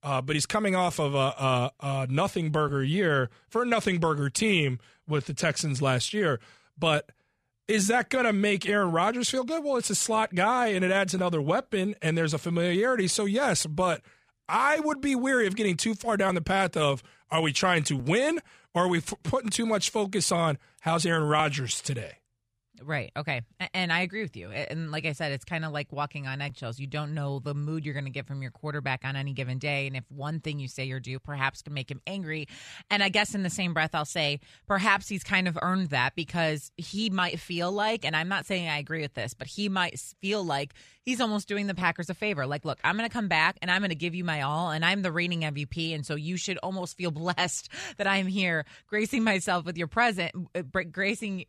uh, but he's coming off of a, a, a nothing burger year for a nothing burger team with the Texans last year. But is that going to make Aaron Rodgers feel good? Well, it's a slot guy and it adds another weapon and there's a familiarity. So, yes, but. I would be weary of getting too far down the path of are we trying to win or are we f- putting too much focus on how's Aaron Rodgers today? Right. Okay. And I agree with you. And like I said, it's kind of like walking on eggshells. You don't know the mood you're going to get from your quarterback on any given day. And if one thing you say or do, perhaps can make him angry. And I guess in the same breath, I'll say perhaps he's kind of earned that because he might feel like, and I'm not saying I agree with this, but he might feel like he's almost doing the Packers a favor. Like, look, I'm going to come back and I'm going to give you my all, and I'm the reigning MVP, and so you should almost feel blessed that I'm here, gracing myself with your present, gracing